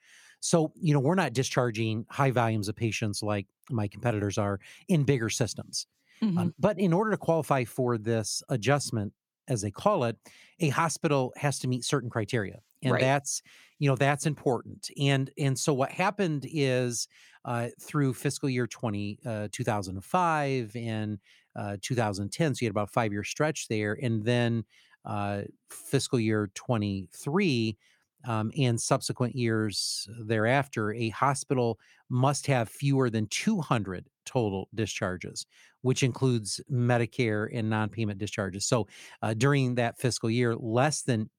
so you know we're not discharging high volumes of patients like my competitors are in bigger systems mm-hmm. um, but in order to qualify for this adjustment as they call it a hospital has to meet certain criteria and right. that's you know that's important and and so what happened is uh, through fiscal year 20, uh, 2005 and uh, 2010 so you had about five year stretch there and then uh, fiscal year 23 um, and subsequent years thereafter, a hospital must have fewer than 200 total discharges which includes medicare and non-payment discharges so uh, during that fiscal year less than